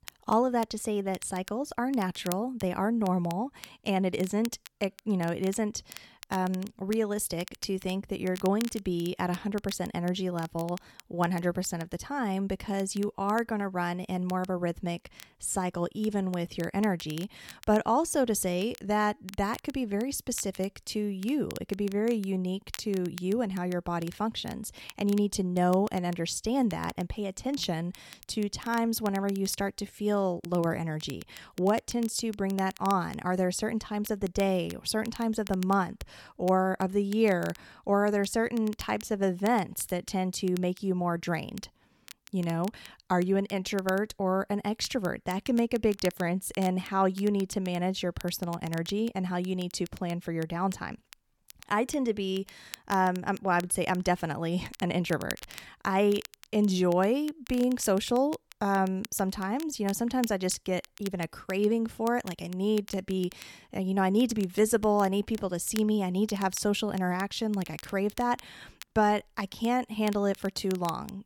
All of that to say that cycles are natural, they are normal, and it isn't, you know, it isn't. Um, realistic to think that you're going to be at 100% energy level 100% of the time because you are going to run in more of a rhythmic cycle even with your energy but also to say that that could be very specific to you it could be very unique to you and how your body functions and you need to know and understand that and pay attention to times whenever you start to feel lower energy what tends to bring that on are there certain times of the day or certain times of the month or of the year, or are there certain types of events that tend to make you more drained? You know, are you an introvert or an extrovert? That can make a big difference in how you need to manage your personal energy and how you need to plan for your downtime. I tend to be, um, I'm, well, I would say I'm definitely an introvert. I enjoy being social um sometimes you know sometimes i just get even a craving for it like i need to be you know i need to be visible i need people to see me i need to have social interaction like i crave that but I can't handle it for too long.